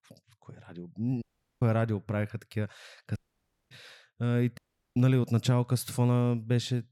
Кое радио? някое радио правиха такива касетки. Uh, и те, нали, от начало Кастофона беше